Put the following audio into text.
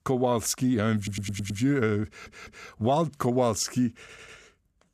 Kowalski, un vieux... Euh, Walt Kowalski,